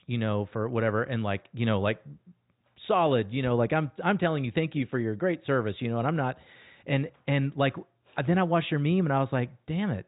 you know for whatever and like you know like solid you know like i'm i'm telling you thank you for your great service you know and i'm not and and like then i watched your meme and i was like damn it